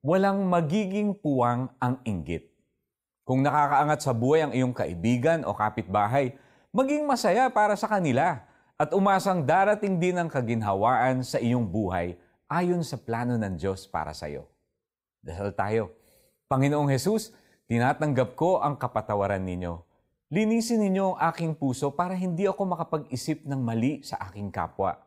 walang magiging puwang ang inggit. Kung nakakaangat sa buhay ang iyong kaibigan o kapitbahay, maging masaya para sa kanila at umasang darating din ang kaginhawaan sa iyong buhay ayon sa plano ng Diyos para sa iyo. Dahil tayo, Panginoong Jesus, tinatanggap ko ang kapatawaran ninyo. Linisin ninyo ang aking puso para hindi ako makapag-isip ng mali sa aking kapwa.